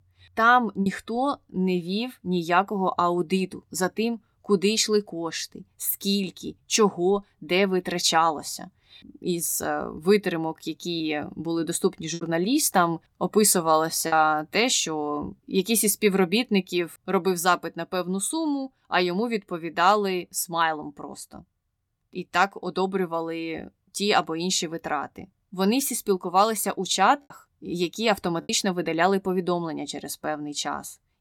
Там ніхто не вів ніякого аудиту за тим. Куди йшли кошти, скільки, чого, де витрачалося. Із витримок, які були доступні журналістам, описувалося те, що якісь із співробітників робив запит на певну суму, а йому відповідали смайлом просто і так одобрювали ті або інші витрати. Вони всі спілкувалися у чатах, які автоматично видаляли повідомлення через певний час,